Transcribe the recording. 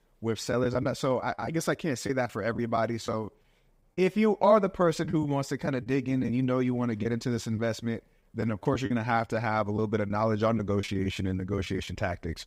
with sellers. I'm not so. I-, I guess I can't say that for everybody. So, if you are the person who wants to kind of dig in and you know you want to get into this investment, then of course you're going to have to have a little bit of knowledge on negotiation and negotiation tactics